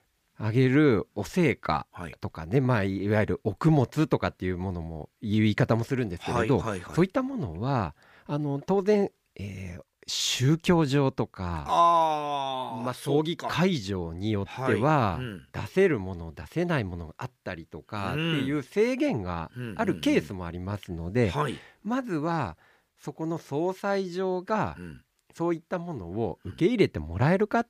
あげるお成果とかね、はいまあ、いわゆるお供つとかっていうものも言い方もするんですけれど、はいはいはい、そういったものはあの当然、えー、宗教上とかあ、まあ、葬儀会場によっては、はいうん、出せるもの出せないものがあったりとかっていう制限があるケースもありますので、うんうんうんはい、まずはそこの総裁上が、うんそういったものを受け入れてもらえるか